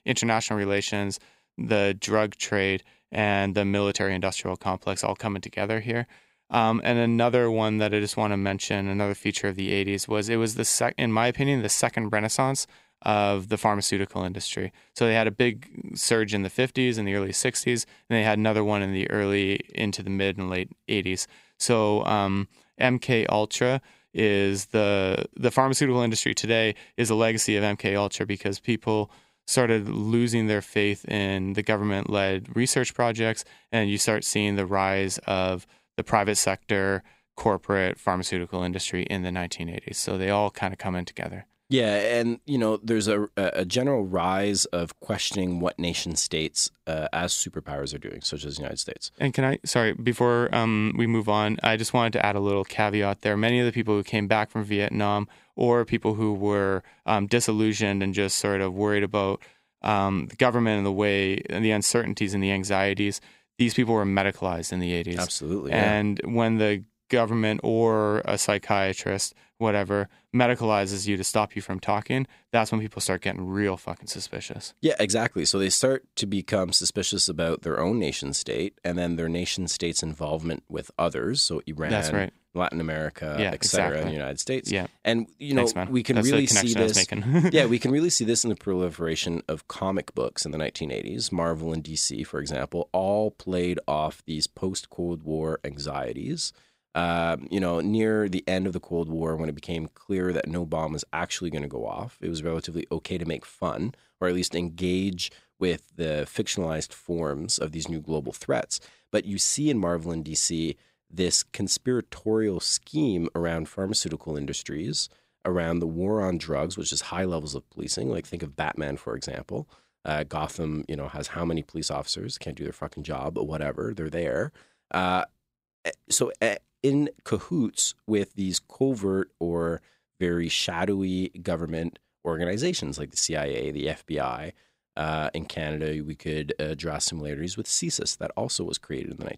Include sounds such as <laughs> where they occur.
international relations, the drug trade, and the military-industrial complex all coming together here. Um, and another one that I just want to mention: another feature of the '80s was it was the sec- in my opinion, the second renaissance of the pharmaceutical industry. So they had a big surge in the '50s and the early '60s, and they had another one in the early into the mid and late '80s. So um, MK Ultra is the the pharmaceutical industry today is a legacy of MK Ultra because people started losing their faith in the government led research projects, and you start seeing the rise of the private sector, corporate, pharmaceutical industry in the 1980s. So they all kind of come in together. Yeah. And, you know, there's a, a general rise of questioning what nation states uh, as superpowers are doing, such as the United States. And can I, sorry, before um, we move on, I just wanted to add a little caveat there. Many of the people who came back from Vietnam or people who were um, disillusioned and just sort of worried about um, the government and the way, and the uncertainties and the anxieties these people were medicalized in the 80s absolutely and yeah. when the government or a psychiatrist whatever medicalizes you to stop you from talking that's when people start getting real fucking suspicious yeah exactly so they start to become suspicious about their own nation state and then their nation state's involvement with others so iran that's right Latin America, yeah, et cetera, exactly. in the United States, yeah, and you know Thanks, we can That's really see this. <laughs> yeah, we can really see this in the proliferation of comic books in the 1980s. Marvel and DC, for example, all played off these post Cold War anxieties. Um, you know, near the end of the Cold War, when it became clear that no bomb was actually going to go off, it was relatively okay to make fun or at least engage with the fictionalized forms of these new global threats. But you see in Marvel and DC. This conspiratorial scheme around pharmaceutical industries, around the war on drugs, which is high levels of policing. Like think of Batman for example, uh, Gotham, you know, has how many police officers? Can't do their fucking job, or whatever, they're there. Uh, so uh, in cahoots with these covert or very shadowy government organizations, like the CIA, the FBI. Uh, in Canada, we could uh, draw similarities with CSIS that also was created in the